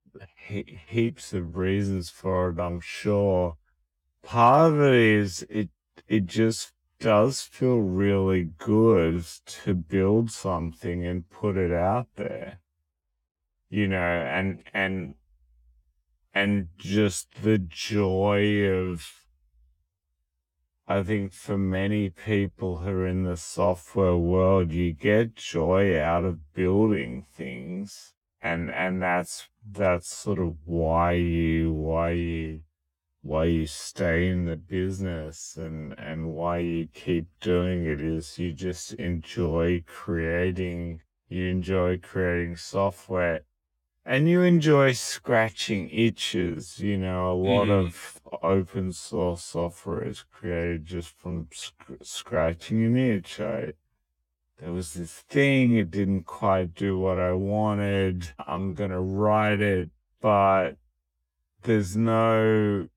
heaps of reasons for it i'm sure part of it is it, it just does feel really good to build something and put it out there you know and and and just the joy of I think for many people who are in the software world, you get joy out of building things, and and that's that's sort of why you why you why you stay in the business and and why you keep doing it is you just enjoy creating you enjoy creating software and you enjoy scratching itches you know a lot mm-hmm. of open source software is created just from sc- scratching an itch. I there was this thing; it didn't quite do what I wanted. I'm going to write it, but there's no